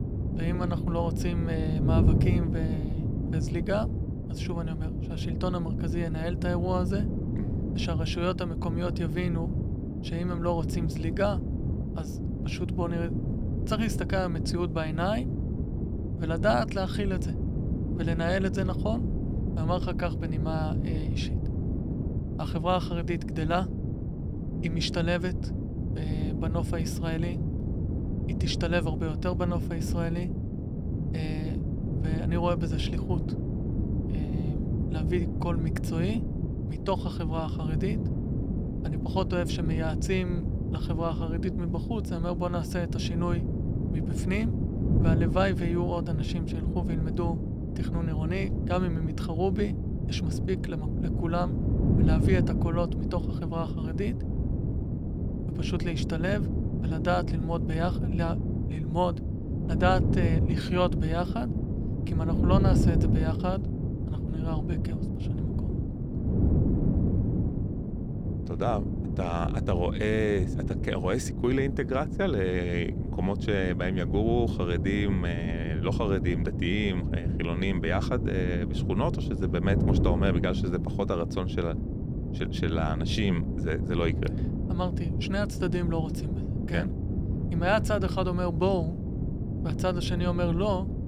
ואם אנחנו לא רוצים uh, מאבקים ו, וזליגה, אז שוב אני אומר, שהשלטון המרכזי ינהל את האירוע הזה, mm-hmm. ושהרשויות המקומיות יבינו שאם הם לא רוצים זליגה, אז פשוט בואו נראה, צריך להסתכל על המציאות בעיניים, ולדעת להכיל את זה, ולנהל את זה נכון, ואמר לך כך בנימה אה, אישית. החברה החרדית גדלה, היא משתלבת אה, בנוף הישראלי, היא תשתלב הרבה יותר בנוף הישראלי, אה, ואני רואה בזה שליחות אה, להביא קול מקצועי מתוך החברה החרדית. אני פחות אוהב שמייעצים לחברה החרדית מבחוץ, אני אומר בוא נעשה את השינוי מבפנים. והלוואי ויהיו עוד אנשים שילכו וילמדו תכנון עירוני, גם אם הם יתחרו בי, יש מספיק לכולם להביא את הקולות מתוך החברה החרדית, ופשוט להשתלב ולדעת ללמוד ביח... ל... ללמוד, לדעת, אה, לחיות ביחד, כי אם אנחנו לא נעשה את זה ביחד, אנחנו נראה הרבה כאוס בשנים הקרובות. תודה. אתה יודע, אתה, אתה רואה סיכוי לאינטגרציה למקומות שבהם יגורו חרדים, לא חרדים, דתיים, חילונים ביחד בשכונות, או שזה באמת, כמו שאתה אומר, בגלל שזה פחות הרצון של, של, של האנשים, זה, זה לא יקרה. אמרתי, שני הצדדים לא רוצים בזה. כן. כן? אם היה צד אחד אומר בואו, והצד השני אומר לא,